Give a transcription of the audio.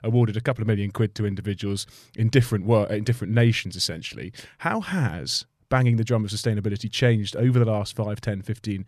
awarded a couple of million quid to individuals in different, work, in different nations, essentially. How has banging the drum of sustainability changed over the last 5 10 15